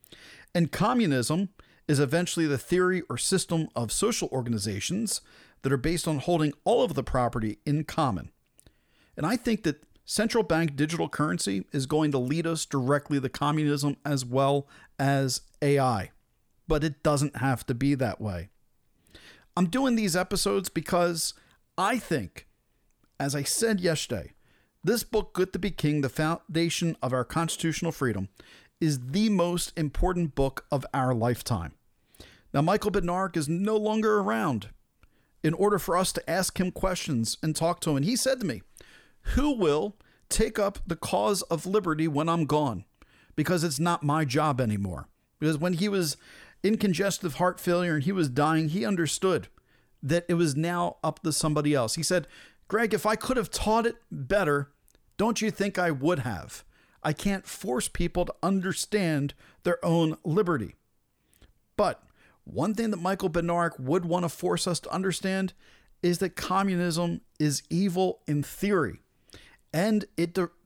And communism is eventually the theory or system of social organizations that are based on holding all of the property in common. And I think that central bank digital currency is going to lead us directly to communism as well as AI. But it doesn't have to be that way. I'm doing these episodes because I think. As I said yesterday, this book, Good to Be King, The Foundation of Our Constitutional Freedom, is the most important book of our lifetime. Now, Michael Badnark is no longer around in order for us to ask him questions and talk to him. And he said to me, Who will take up the cause of liberty when I'm gone? Because it's not my job anymore. Because when he was in congestive heart failure and he was dying, he understood that it was now up to somebody else. He said, Greg, if I could have taught it better, don't you think I would have? I can't force people to understand their own liberty. But one thing that Michael Benaric would want to force us to understand is that communism is evil in theory, and it,